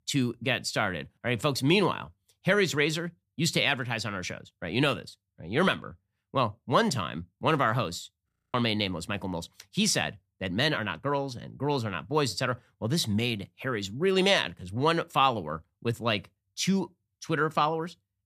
to get started. All right, folks, meanwhile, Harry's Razor used to advertise on our shows, right? You know this, right? You remember. Well, one time, one of our hosts, who remain nameless, Michael Mills, he said that men are not girls and girls are not boys, etc. Well, this made Harry's really mad because one follower with like two Twitter followers